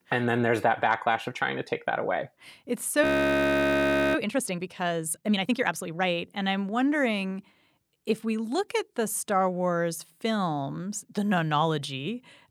and then there's that backlash of trying to take that away it's so interesting because i mean i think you're absolutely right and i'm wondering if we look at the star wars films the nonology